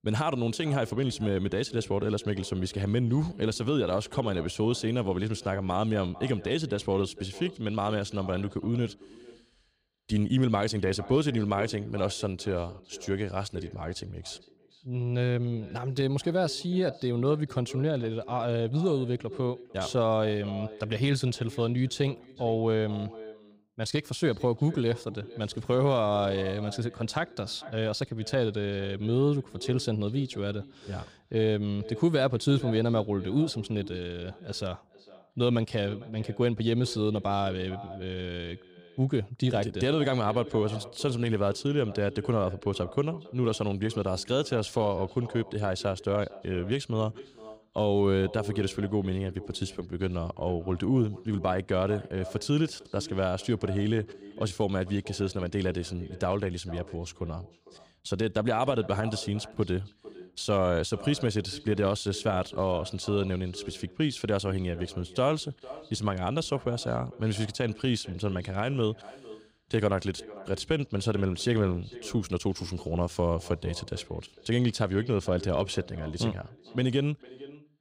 men har du nogle ting her i forbindelse med, med eller Mikkel, som vi skal have med nu? eller så ved jeg, der også kommer en episode senere, hvor vi ligesom snakker meget mere om, ikke om datadashboardet specifikt, men meget mere sådan om, hvordan du kan udnytte din e-mail-marketing-data, både til din e-mail-marketing, men også sådan til at styrke resten af dit marketing Næh, men det er måske værd at sige, at det er jo noget, vi kontinuerer lidt øh, videreudvikler på, ja. så øh, der bliver hele tiden tilføjet nye ting, ja. og øh, man skal ikke forsøge at prøve at google efter det, man skal prøve at øh, man skal kontakte os, øh, og så kan vi tage det øh, møde, du kan få tilsendt noget video af det. Ja. Øh, det kunne være, på et tidspunkt, at vi ender med at rulle det ud som sådan et... Øh, altså noget, man kan, man kan gå ind på hjemmesiden og bare øh, øh, booke direkte. Ja, det er noget, vi i gang med at arbejde på. Så, ja. Sådan som det egentlig har været tidligere, det er, at det kun har været for påtaget kunder. Nu er der så nogle virksomheder, der har skrevet til os for at kunne købe det her i sær større øh, virksomheder. Og øh, derfor giver det selvfølgelig god mening, at vi på et tidspunkt begynder at rulle det ud. Vi vil bare ikke gøre det øh, for tidligt. Der skal være styr på det hele. Også i form af, at vi ikke kan sidde sådan en del af det sådan i dagligdag, som ligesom vi er på vores kunder. Så det, der bliver arbejdet behind the scenes på det så, så prismæssigt bliver det også svært at sådan nævne en specifik pris, for det er også afhængig af virksomhedens størrelse, ligesom mange andre softwares er. Men hvis vi skal tage en pris, som man kan regne med, det er godt nok lidt ret spændt, men så er det mellem, cirka mellem 1.000 og 2.000 kroner for et dashboard. Til gengæld tager vi jo ikke noget for alt det her opsætning og alle de ting her. Mm. Men igen,